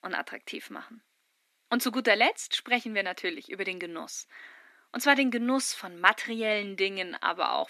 und attraktiv machen? Und zu guter Letzt sprechen wir natürlich über den Genuss. Und zwar den Genuss von materiellen Dingen, aber